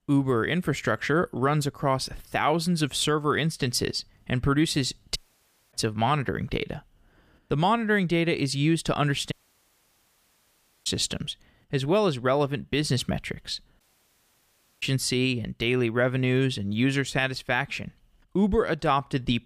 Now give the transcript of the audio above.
Uber infrastructure runs across thousands of server instances and produces terabytes of monitoring data. The monitoring data is used to understand systems, as well as relevant business metrics. efficiency and daily revenues and user satisfaction, Uber adopted the